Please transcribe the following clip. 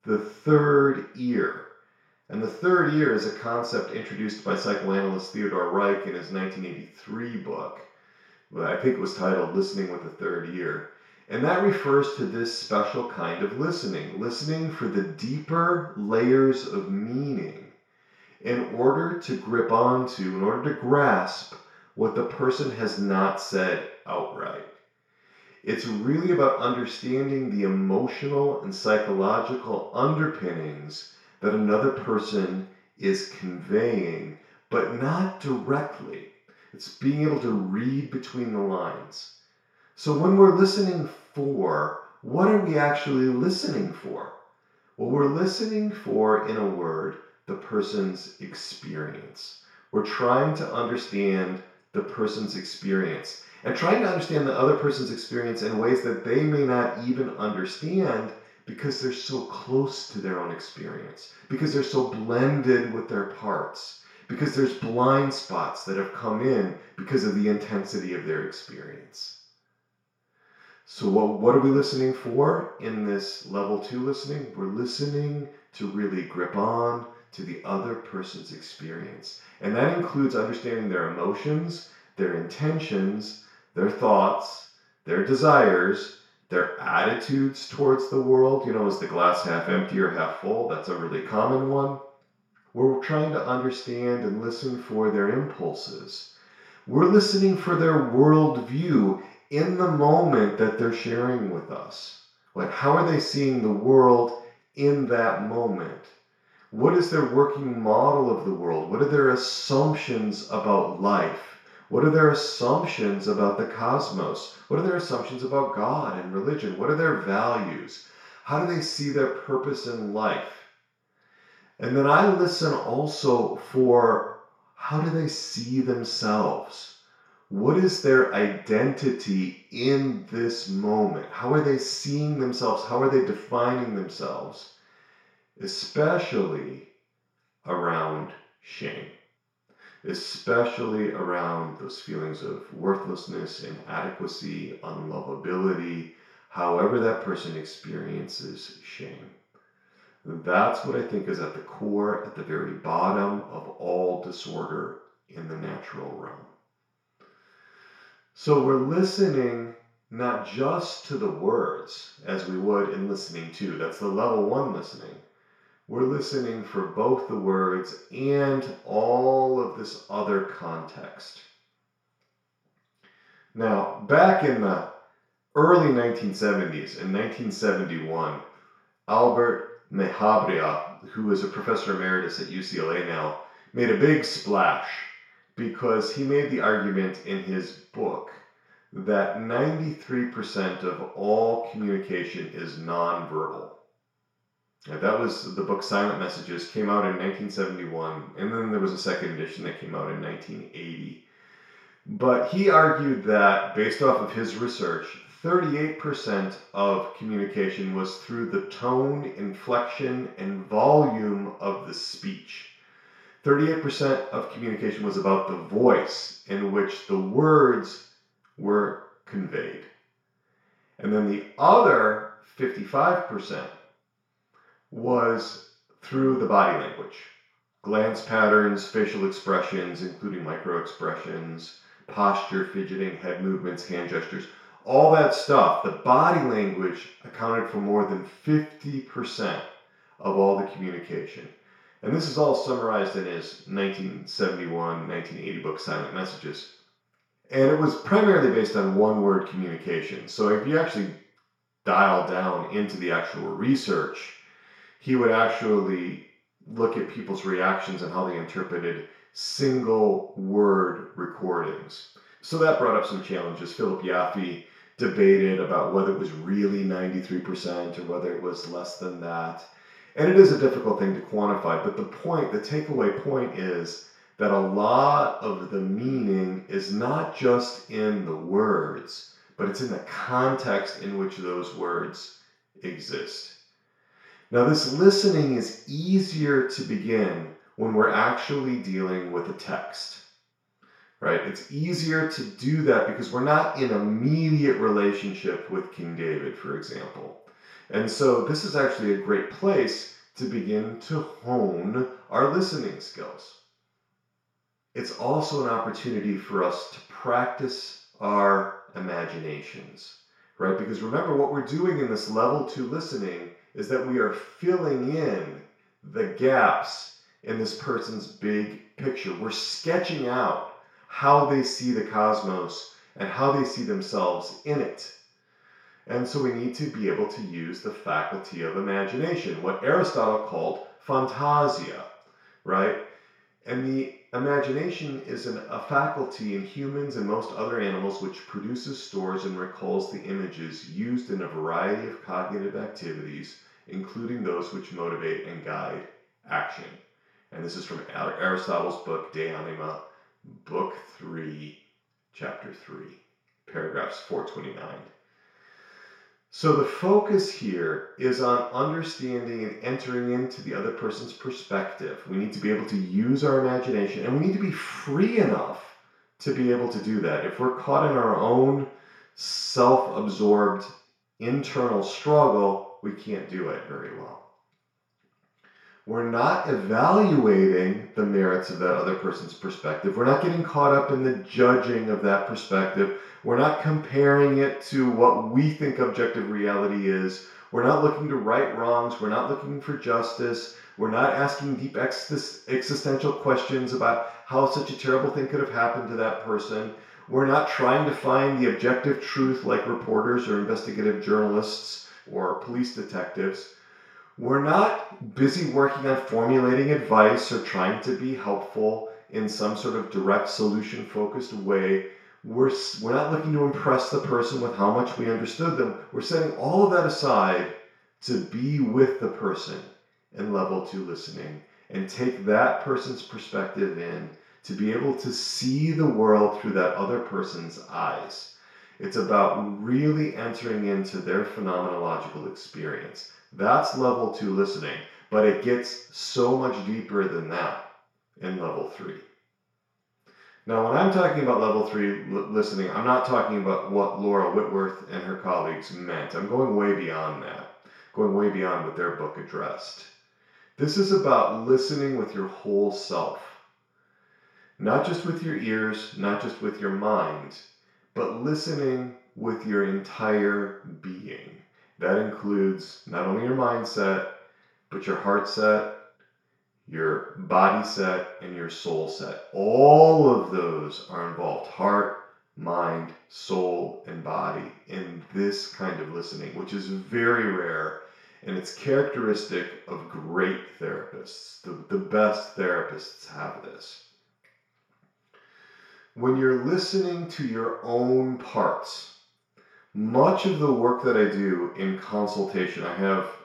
the third ear. And the third ear is a concept introduced by psychoanalyst Theodore Reich in his 1983 book, I think it was titled "Listening with the Third Ear," and that refers to this special kind of listening, listening for the deeper layers of meaning, in order to grip onto, in order to grasp what the person has not said outright. It's really about understanding the emotional and psychological underpinnings. That another person is conveying, but not directly. It's being able to read between the lines. So, when we're listening for, what are we actually listening for? Well, we're listening for, in a word, the person's experience. We're trying to understand the person's experience and trying to understand the other person's experience in ways that they may not even understand because they're so close to their own experience because they're so blended with their parts because there's blind spots that have come in because of the intensity of their experience so, what, what are we listening for in this level two listening? We're listening to really grip on to the other person's experience. And that includes understanding their emotions, their intentions, their thoughts, their desires, their attitudes towards the world. You know, is the glass half empty or half full? That's a really common one. We're trying to understand and listen for their impulses. We're listening for their worldview in the moment that they're sharing with us. How are they seeing the world in that moment? What is their working model of the world? What are their assumptions about life? What are their assumptions about the cosmos? What are their assumptions about God and religion? What are their values? How do they see their purpose in life? And then I listen also for. How do they see themselves? What is their identity in this moment? How are they seeing themselves? How are they defining themselves? Especially around shame, especially around those feelings of worthlessness, inadequacy, unlovability, however, that person experiences shame. That's what I think is at the core, at the very bottom of all disorder in the natural realm. So we're listening not just to the words, as we would in listening to that's the level one listening. We're listening for both the words and all of this other context. Now, back in the early 1970s and 1971, Albert. Mehabria, who is a professor emeritus at UCLA now, made a big splash because he made the argument in his book that 93% of all communication is nonverbal. That was the book Silent Messages, came out in 1971, and then there was a second edition that came out in 1980. But he argued that based off of his research, 38% of communication was through the tone, inflection, and volume of the speech. 38% of communication was about the voice in which the words were conveyed. And then the other 55% was through the body language. Glance patterns, facial expressions, including micro expressions, posture, fidgeting, head movements, hand gestures, all that stuff. The body language accounted for more than 50% of all the communication. And this is all summarized in his 1971, 1980 book, Silent Messages. And it was primarily based on one word communication. So if you actually dial down into the actual research, he would actually. Look at people's reactions and how they interpreted single word recordings. So that brought up some challenges. Philip Yaffe debated about whether it was really 93% or whether it was less than that. And it is a difficult thing to quantify. But the point, the takeaway point is that a lot of the meaning is not just in the words, but it's in the context in which those words exist now this listening is easier to begin when we're actually dealing with a text right it's easier to do that because we're not in immediate relationship with king david for example and so this is actually a great place to begin to hone our listening skills it's also an opportunity for us to practice our imaginations right because remember what we're doing in this level 2 listening is that we are filling in the gaps in this person's big picture we're sketching out how they see the cosmos and how they see themselves in it and so we need to be able to use the faculty of imagination what aristotle called phantasia right and the Imagination is an, a faculty in humans and most other animals which produces, stores, and recalls the images used in a variety of cognitive activities, including those which motivate and guide action. And this is from Aristotle's book, De Anima, Book 3, Chapter 3, paragraphs 429. So, the focus here is on understanding and entering into the other person's perspective. We need to be able to use our imagination and we need to be free enough to be able to do that. If we're caught in our own self absorbed internal struggle, we can't do it very well. We're not evaluating the merits of that other person's perspective. We're not getting caught up in the judging of that perspective. We're not comparing it to what we think objective reality is. We're not looking to right wrongs. We're not looking for justice. We're not asking deep ex- existential questions about how such a terrible thing could have happened to that person. We're not trying to find the objective truth like reporters or investigative journalists or police detectives. We're not busy working on formulating advice or trying to be helpful in some sort of direct solution focused way. We're, we're not looking to impress the person with how much we understood them. We're setting all of that aside to be with the person in level two listening and take that person's perspective in to be able to see the world through that other person's eyes. It's about really entering into their phenomenological experience. That's level two listening, but it gets so much deeper than that in level three. Now, when I'm talking about level three listening, I'm not talking about what Laura Whitworth and her colleagues meant. I'm going way beyond that, going way beyond what their book addressed. This is about listening with your whole self, not just with your ears, not just with your mind. But listening with your entire being. That includes not only your mindset, but your heart set, your body set, and your soul set. All of those are involved heart, mind, soul, and body in this kind of listening, which is very rare. And it's characteristic of great therapists. The, the best therapists have this. When you're listening to your own parts, much of the work that I do in consultation, I have